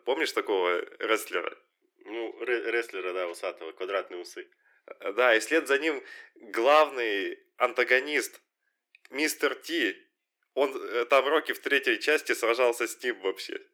помнишь такого рестлера? Ну, рестлера, да, усатого, квадратные усы. Да, и след за ним главный антагонист, Мистер Ти, он там Рокки в третьей части сражался с ним вообще.